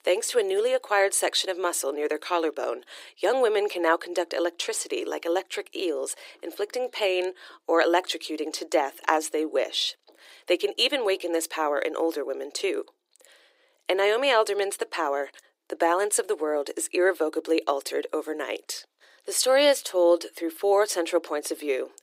Thanks to a newly acquired section of muscle near their collarbone, young women can now conduct electricity like electric eels, inflicting pain or electrocuting to death as they wish. They can even waken this power in older women, too. In Naomi Alderman's The Power, the balance of the world is irrevocably altered overnight. The story is told through four central points of view